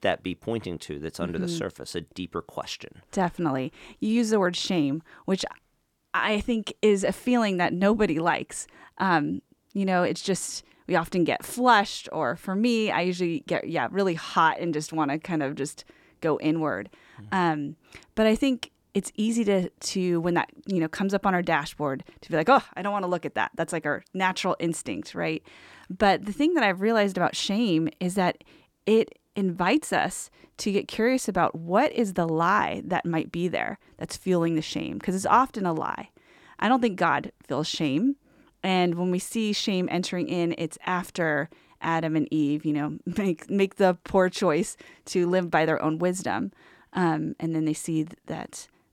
that be pointing to? That's mm-hmm. under the surface—a deeper question. Definitely, you use the word shame, which I think is a feeling that nobody likes. Um, you know, it's just we often get flushed, or for me, I usually get yeah really hot and just want to kind of just go inward. Mm-hmm. Um, but I think. It's easy to, to when that you know comes up on our dashboard to be like oh I don't want to look at that that's like our natural instinct right but the thing that I've realized about shame is that it invites us to get curious about what is the lie that might be there that's fueling the shame because it's often a lie. I don't think God feels shame and when we see shame entering in it's after Adam and Eve you know make, make the poor choice to live by their own wisdom um, and then they see that,